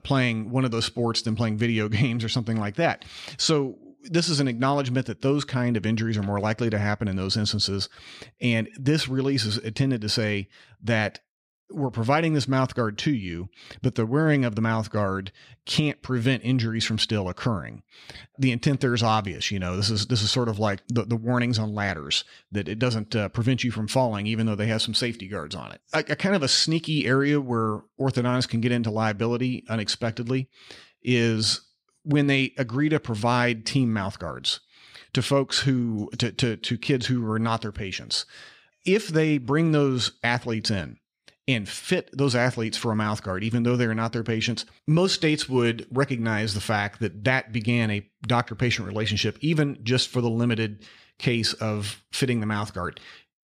playing one of those sports than playing video games or something like that so this is an acknowledgement that those kind of injuries are more likely to happen in those instances and this release is intended to say that we're providing this mouth guard to you but the wearing of the mouth guard can't prevent injuries from still occurring the intent there is obvious you know this is this is sort of like the, the warnings on ladders that it doesn't uh, prevent you from falling even though they have some safety guards on it a, a kind of a sneaky area where orthodontists can get into liability unexpectedly is when they agree to provide team mouthguards to folks who to, to to kids who are not their patients, if they bring those athletes in and fit those athletes for a mouthguard, even though they are not their patients, most states would recognize the fact that that began a doctor-patient relationship, even just for the limited case of fitting the mouthguard.